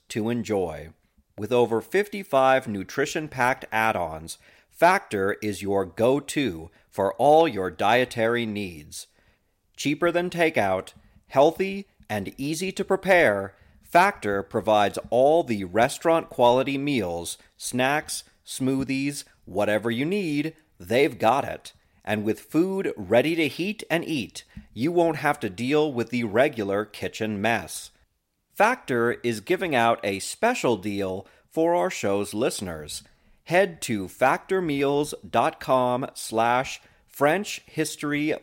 to enjoy. With over 55 nutrition packed add ons, Factor is your go to. For all your dietary needs. Cheaper than takeout, healthy, and easy to prepare, Factor provides all the restaurant quality meals, snacks, smoothies, whatever you need, they've got it. And with food ready to heat and eat, you won't have to deal with the regular kitchen mess. Factor is giving out a special deal for our show's listeners head to factormeals.com slash french history